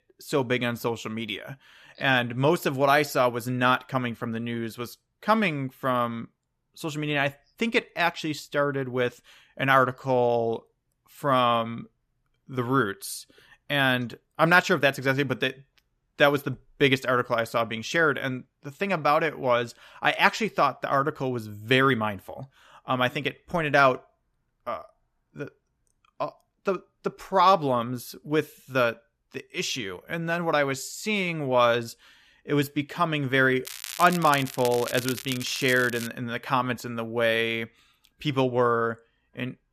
so big on social media and most of what i saw was not coming from the news was coming from social media and i think it actually started with an article from the roots and i'm not sure if that's exactly but that that was the Biggest article I saw being shared. And the thing about it was, I actually thought the article was very mindful. Um, I think it pointed out uh, the, uh, the, the problems with the the issue. And then what I was seeing was it was becoming very unmindful as it was being shared in, in the comments and the way people were in,